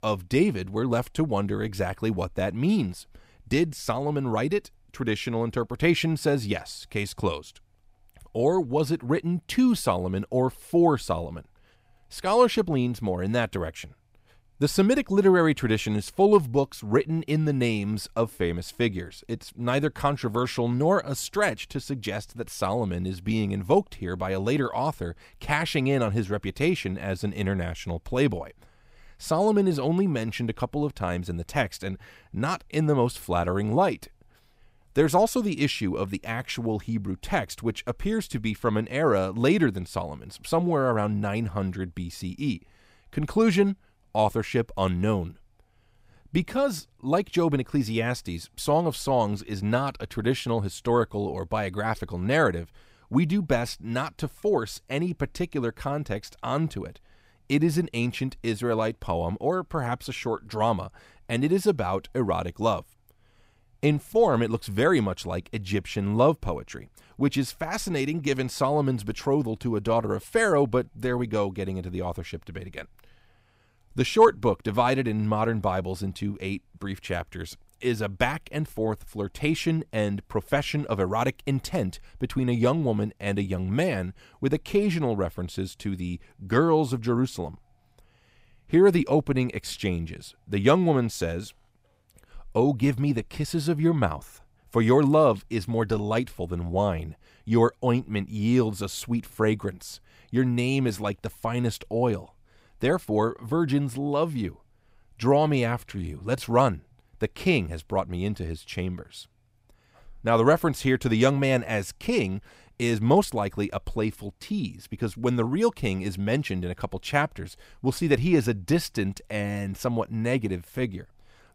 of David, we're left to wonder exactly what that means. Did Solomon write it? Traditional interpretation says yes. Case closed. Or was it written to Solomon or for Solomon? Scholarship leans more in that direction. The Semitic literary tradition is full of books written in the names of famous figures. It's neither controversial nor a stretch to suggest that Solomon is being invoked here by a later author cashing in on his reputation as an international playboy. Solomon is only mentioned a couple of times in the text, and not in the most flattering light. There's also the issue of the actual Hebrew text, which appears to be from an era later than Solomon's, somewhere around 900 BCE. Conclusion? Authorship unknown. Because, like Job and Ecclesiastes, Song of Songs is not a traditional historical or biographical narrative, we do best not to force any particular context onto it. It is an ancient Israelite poem, or perhaps a short drama, and it is about erotic love. In form, it looks very much like Egyptian love poetry, which is fascinating given Solomon's betrothal to a daughter of Pharaoh, but there we go, getting into the authorship debate again. The short book, divided in modern Bibles into eight brief chapters, is a back and forth flirtation and profession of erotic intent between a young woman and a young man, with occasional references to the Girls of Jerusalem. Here are the opening exchanges. The young woman says, "Oh, give me the kisses of your mouth, for your love is more delightful than wine; your ointment yields a sweet fragrance; your name is like the finest oil. Therefore, virgins love you. Draw me after you. Let's run. The king has brought me into his chambers. Now, the reference here to the young man as king is most likely a playful tease, because when the real king is mentioned in a couple chapters, we'll see that he is a distant and somewhat negative figure.